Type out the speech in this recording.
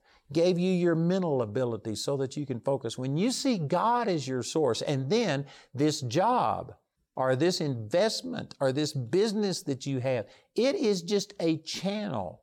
gave you your mental abilities so that you can focus. When you see God as your source, and then this job or this investment or this business that you have, it is just a channel